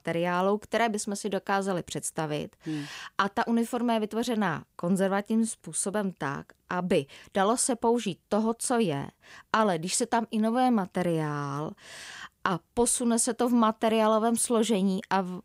které bychom si dokázali představit. Hmm. A ta uniforma je vytvořená konzervativním způsobem tak, aby dalo se použít toho, co je, ale když se tam inovuje materiál a posune se to v materiálovém složení a v,